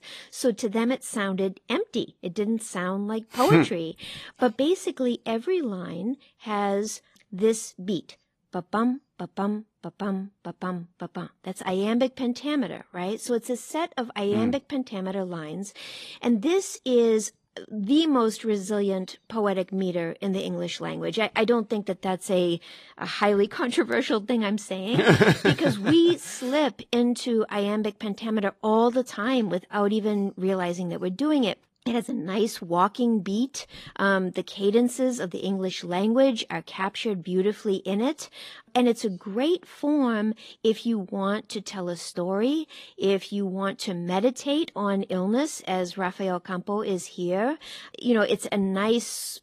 So to them, it sounded empty. It didn't sound like poetry. but basically, every line has this beat ba bum, ba bum, ba bum, ba bum, ba bum. That's iambic pentameter, right? So it's a set of iambic mm. pentameter lines. And this is the most resilient poetic meter in the English language. I, I don't think that that's a, a highly controversial thing I'm saying because we slip into iambic pentameter all the time without even realizing that we're doing it. It has a nice walking beat, um, the cadences of the English language are captured beautifully in it. And it's a great form if you want to tell a story, if you want to meditate on illness, as Rafael Campo is here. You know, it's a nice